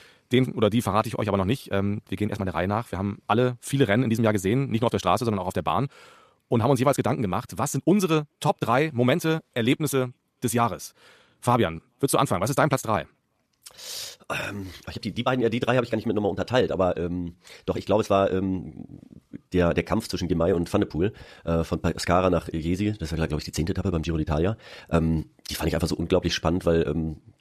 Den oder die verrate ich euch aber noch nicht. Wir gehen erstmal der Reihe nach. Wir haben alle viele Rennen in diesem Jahr gesehen, nicht nur auf der Straße, sondern auch auf der Bahn. Und haben uns jeweils Gedanken gemacht. Was sind unsere top drei Momente, Erlebnisse des Jahres? Fabian, würdest du anfangen? Was ist dein Platz 3? Ähm, ich habe die, die beiden, ja, die drei habe ich gar nicht mit Nummer unterteilt, aber ähm, doch, ich glaube, es war ähm, der, der Kampf zwischen Gemei und Van der Poel, äh, von Pascara nach Jesi das war glaube ich die zehnte Etappe beim Giro d'Italia ähm, die fand ich einfach so unglaublich spannend weil ähm,